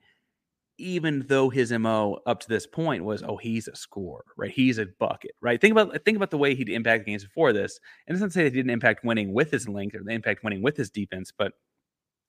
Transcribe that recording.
even though his MO up to this point was, oh, he's a scorer right? He's a bucket. Right. Think about think about the way he'd impact games before this. And it does not to say that he didn't impact winning with his length or the impact winning with his defense, but